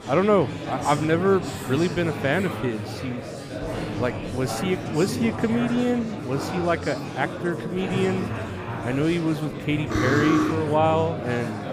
i don't know I- i've never really been a fan of his he like was he a was he a comedian was he like a actor comedian i know he was with Katy perry for a while and